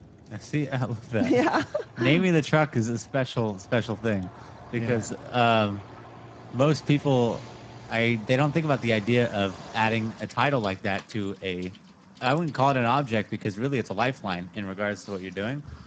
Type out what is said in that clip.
I see I love that. Yeah. Naming the truck is a special special thing because yeah. um most people I they don't think about the idea of adding a title like that to a I wouldn't call it an object because really it's a lifeline in regards to what you're doing.